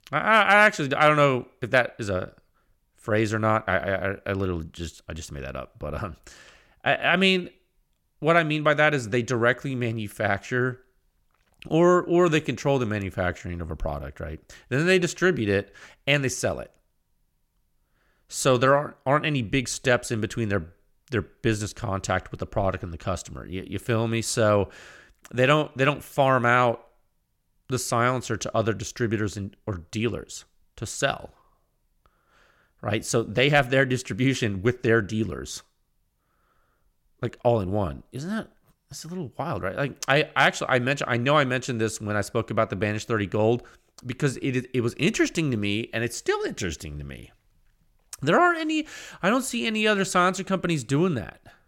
I i actually I don't know if that is a phrase or not. I, I I literally just I just made that up. But um, I I mean, what I mean by that is they directly manufacture, or or they control the manufacturing of a product, right? And then they distribute it and they sell it. So there aren't aren't any big steps in between their their business contact with the product and the customer you, you feel me so they don't they don't farm out the silencer to other distributors and or dealers to sell right so they have their distribution with their dealers like all in one isn't that that's a little wild right like i, I actually i mentioned i know i mentioned this when i spoke about the banished 30 gold because it it was interesting to me and it's still interesting to me there aren't any, I don't see any other or companies doing that,